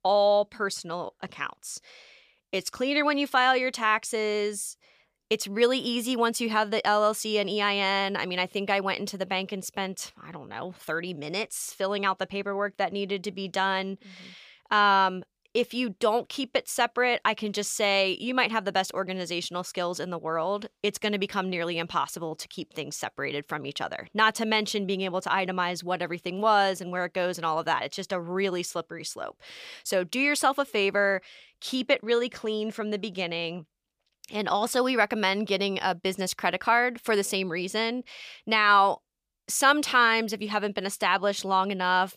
all personal accounts. It's cleaner when you file your taxes. It's really easy once you have the LLC and EIN. I mean, I think I went into the bank and spent, I don't know, 30 minutes filling out the paperwork that needed to be done. Mm-hmm. Um if you don't keep it separate I can just say you might have the best organizational skills in the world it's going to become nearly impossible to keep things separated from each other not to mention being able to itemize what everything was and where it goes and all of that it's just a really slippery slope so do yourself a favor keep it really clean from the beginning and also we recommend getting a business credit card for the same reason now Sometimes, if you haven't been established long enough,